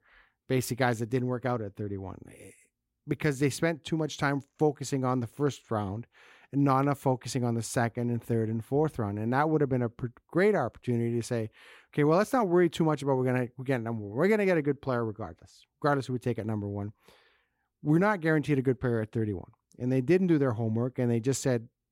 basic guys that didn't work out at 31 because they spent too much time focusing on the first round and not enough focusing on the second and third and fourth round. And that would have been a pr- great opportunity to say, okay, well, let's not worry too much about we're going to get number one. We're going to get a good player regardless, regardless who we take at number one. We're not guaranteed a good player at 31. And they didn't do their homework and they just said,